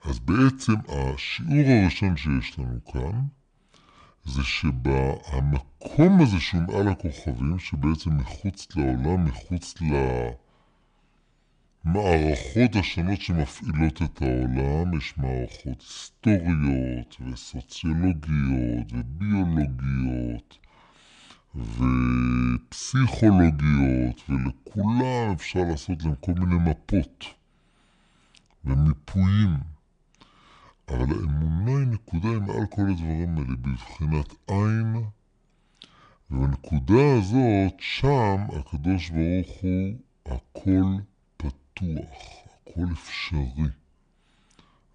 אז בעצם, השיעור הראשון שיש לנו כאן, זה שבמקום הזה שהוא מעל הכוכבים, שבעצם מחוץ לעולם, מחוץ למערכות השונות שמפעילות את העולם, יש מערכות היסטוריות, וסוציולוגיות, וביולוגיות, ופסיכולוגיות, ולכולם אפשר לעשות להם כל מיני מפות, ומיפויים. אבל האמונה היא נקודה היא מעל כל הדברים האלה, בבחינת עין. ובנקודה הזאת, שם הקדוש ברוך הוא, הכל פתוח, הכל אפשרי.